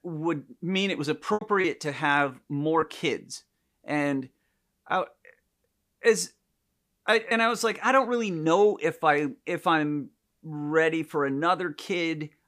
would mean it was appropriate to have more kids. And I as I and I was like I don't really know if I if I'm ready for another kid.